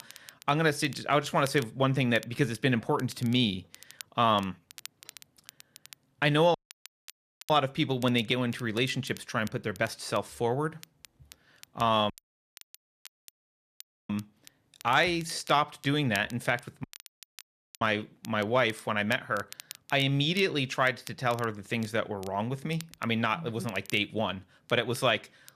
i'm going to say just, i just want to say one thing that because it's been important to me um, i know a lot of people when they go into relationships try and put their best self forward um, i stopped doing that in fact with my my wife when i met her I immediately tried to tell her the things that were wrong with me. I mean not it wasn't like date 1, but it was like,